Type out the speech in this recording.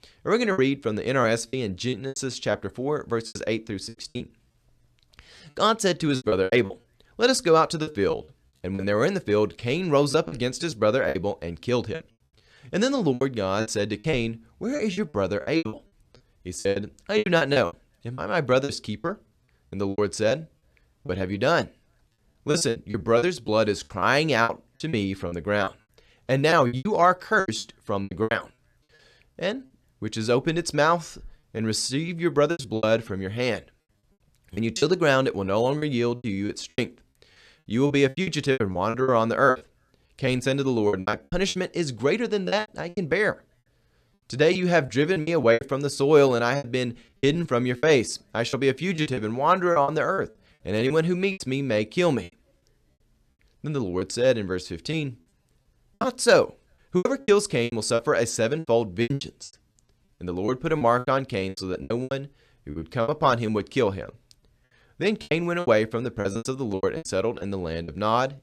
We're going to read from the NRSV in Genesis chapter 4, verses 8 through 16. God said to his brother Abel, Let us go out to the field. And when they were in the field, Cain rose up against his brother Abel and killed him. And then the Lord God said to Cain, Where is your brother Abel? He said, I do not know. Am I my brother's keeper? And the Lord said, What have you done? Listen, your brother's blood is crying out to me from the ground, and now you are cursed from the ground. And which has opened its mouth and received your brother's blood from your hand? When you till the ground, it will no longer yield to you its strength. You will be a fugitive and wanderer on the earth. Cain said to the Lord, My punishment is greater than that I can bear. Today you have driven me away from the soil, and I have been hidden from your face. I shall be a fugitive and wanderer on the earth, and anyone who meets me may kill me. Then the Lord said in verse 15, Not so. Whoever kills Cain will suffer a sevenfold vengeance. And the Lord put a mark on Cain so that no one who would come upon him would kill him. Then Cain went away from the presence of the Lord and settled in the land of Nod,